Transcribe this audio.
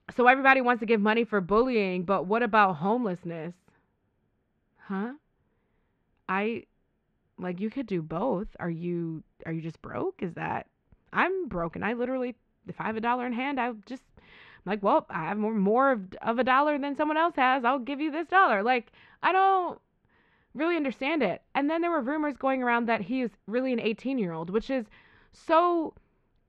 so everybody wants to give money for bullying, but what about homelessness? Huh? I. Like you could do both. Are you are you just broke? Is that I'm broken. I literally if I have a dollar in hand, I'll just I'm like, well, I have more more of of a dollar than someone else has. I'll give you this dollar. Like, I don't really understand it. And then there were rumors going around that he is really an eighteen year old, which is so